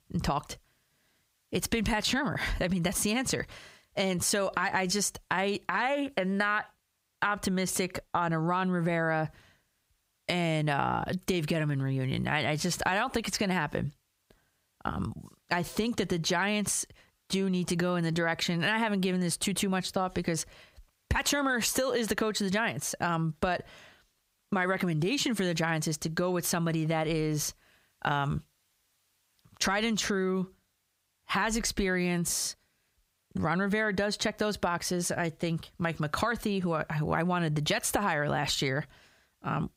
and talked? It's been Pat Shermer. I mean, that's the answer. And so I, I just I I am not optimistic on a Ron Rivera and uh, Dave in reunion. I, I just I don't think it's going to happen. Um, I think that the Giants do need to go in the direction. And I haven't given this too too much thought because Pat Shermer still is the coach of the Giants. Um, but my recommendation for the Giants is to go with somebody that is um tried and true has experience Ron Rivera does check those boxes I think Mike McCarthy who I, who I wanted the Jets to hire last year um,